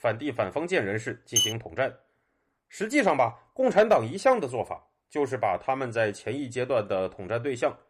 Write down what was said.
反帝反封建人士进行统战。实际上吧，共产党一向的做法就是把他们在前一阶段的统战对象